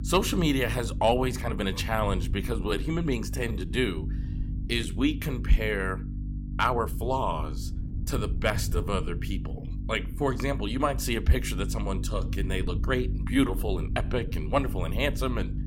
Social media has always kind of been a challenge because what human beings tend to do is we compare our flaws to the best of other people. Like for example, you might see a picture that someone took and they look great and beautiful and epic and wonderful and handsome and